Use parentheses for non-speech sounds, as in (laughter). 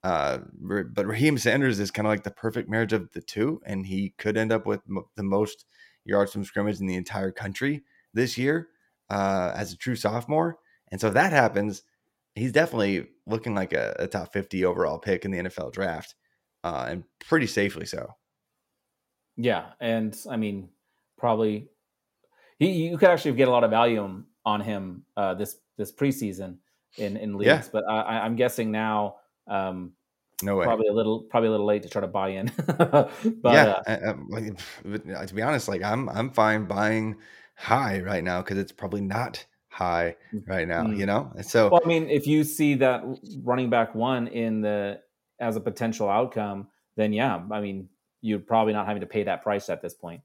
Uh, but Raheem Sanders is kind of like the perfect marriage of the two, and he could end up with m- the most yards from scrimmage in the entire country this year uh, as a true sophomore. And so, if that happens, he's definitely looking like a, a top fifty overall pick in the NFL draft, uh, and pretty safely so. Yeah, and I mean, probably he, you could actually get a lot of value on, on him uh, this this preseason in in leagues. Yeah. But I I'm guessing now um no way. probably a little probably a little late to try to buy in (laughs) but yeah uh, I, I, like, to be honest like I'm I'm fine buying high right now because it's probably not high right now mm-hmm. you know so well, I mean if you see that running back one in the as a potential outcome, then yeah I mean you're probably not having to pay that price at this point